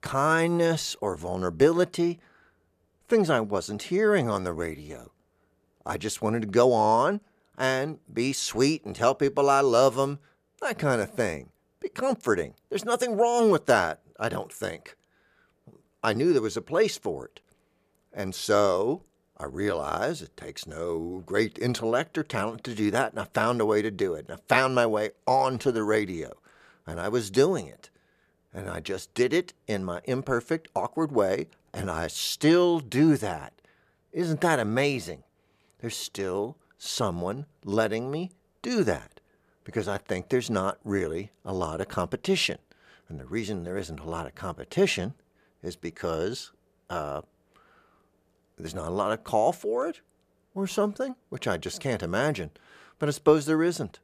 kindness or vulnerability, things I wasn't hearing on the radio. I just wanted to go on. And be sweet and tell people I love them, that kind of thing. Be comforting. There's nothing wrong with that, I don't think. I knew there was a place for it. And so I realized it takes no great intellect or talent to do that. And I found a way to do it. And I found my way onto the radio. And I was doing it. And I just did it in my imperfect, awkward way. And I still do that. Isn't that amazing? There's still. Someone letting me do that because I think there's not really a lot of competition. And the reason there isn't a lot of competition is because uh, there's not a lot of call for it or something, which I just can't imagine. But I suppose there isn't.